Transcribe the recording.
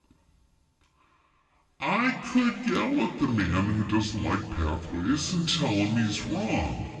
I could yell at the man who doesn't like pathways and tell him he's wrong.